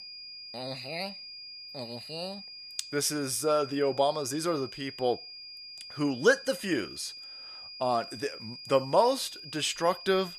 Mm hmm. Mm hmm. This is uh, the Obamas. These are the people who lit the fuse on the, the most destructive